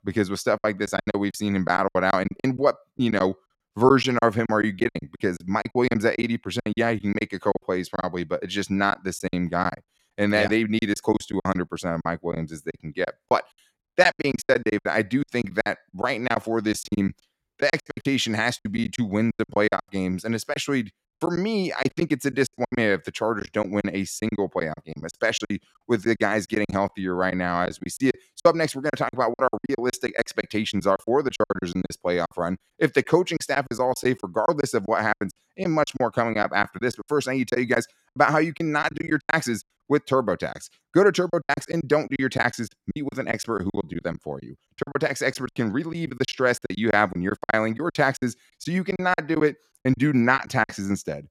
Because with stuff like this, I know we've seen him battle it out. And in what, you know, version of him are you getting? Because Mike Williams at 80%. Yeah, he can make a couple of plays probably, but it's just not the same guy. And yeah. that they need as close to hundred percent of Mike Williams as they can get. But that being said, David, I do think that right now for this team, the expectation has to be to win some playoff games. And especially for me, I think it's a disappointment if the Chargers don't win a single playoff game, especially with the guys getting healthier right now as we see it. So, up next, we're going to talk about what our realistic expectations are for the Chargers in this playoff run. If the coaching staff is all safe, regardless of what happens, and much more coming up after this. But first, I need to tell you guys about how you cannot do your taxes. With TurboTax, go to TurboTax and don't do your taxes. Meet with an expert who will do them for you. TurboTax experts can relieve the stress that you have when you're filing your taxes, so you can not do it and do not taxes instead.